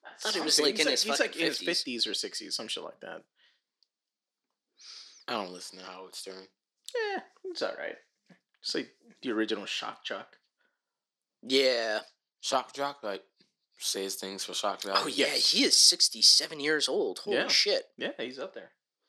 I thought he was like, in, like, his like 50s. in his he's like in his fifties or sixties, some shit like that. I don't listen to Howard Stern. Yeah, it's all right. It's like the original Shock Jack. Yeah, Shock Jock like says things for Shock Value. Oh yeah, yes. he is sixty seven years old. Holy yeah. shit! Yeah, he's up there.